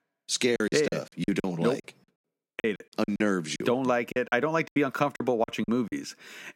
scary Ate stuff it. you don't nope. like Ate it unnerves you don't like it, I don't like to be uncomfortable watching movies,